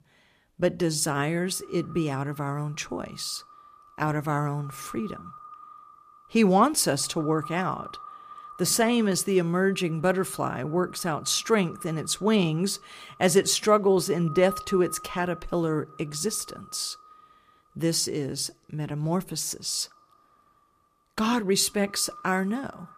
but desires it be out of our own choice, out of our own freedom. He wants us to work out, the same as the emerging butterfly works out strength in its wings as it struggles in death to its caterpillar existence. This is metamorphosis. God respects our no.